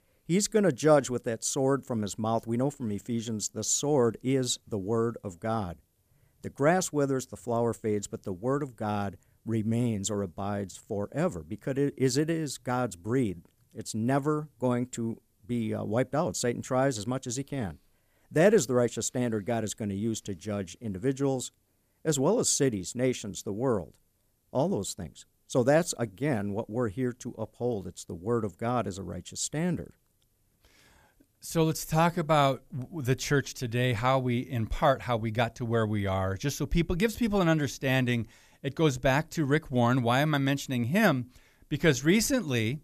He's going to judge with that sword from his mouth. We know from Ephesians the sword is the word of God. The grass withers, the flower fades, but the word of God remains or abides forever because it is, it is God's breed. It's never going to be uh, wiped out. Satan tries as much as he can. That is the righteous standard God is going to use to judge individuals as well as cities, nations, the world, all those things. So that's, again, what we're here to uphold. It's the word of God as a righteous standard so let's talk about the church today how we in part how we got to where we are just so people gives people an understanding it goes back to rick warren why am i mentioning him because recently